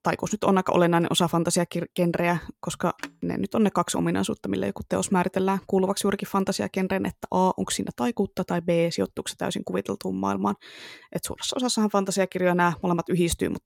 taikuus nyt on aika olennainen osa fantasiakenreä, koska ne nyt on ne kaksi ominaisuutta, millä joku teos määritellään kuuluvaksi juurikin fantasiakenreen, että A, onko siinä taikuutta, tai B, sijoittuuko se täysin kuviteltuun maailmaan. Et suurassa osassahan fantasiakirjoja nämä molemmat yhdistyy,